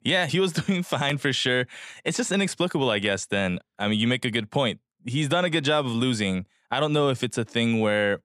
yeah he was doing fine for sure it's just inexplicable i guess then i mean you make a good point he's done a good job of losing i don't know if it's a thing where